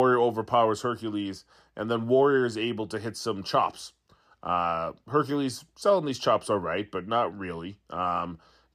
overpowers Hercules, and then Warrior is able to hit some chops. Uh, Hercules selling these chops are right, but not really. Um,